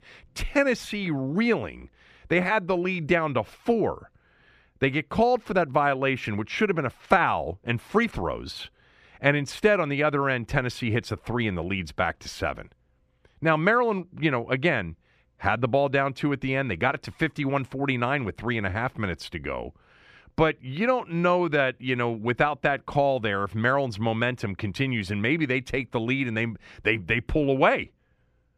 tennessee reeling they had the lead down to four they get called for that violation which should have been a foul and free throws and instead on the other end tennessee hits a three and the leads back to seven now maryland you know again had the ball down two at the end they got it to 51-49 with three and a half minutes to go but you don't know that you know without that call there. If Maryland's momentum continues, and maybe they take the lead and they they they pull away.